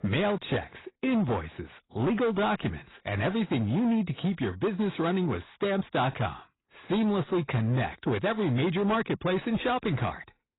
Mail checks, invoices, legal documents, and everything you need to keep your business running with Stamps.com seamlessly connect with every major marketplace and shopping cart.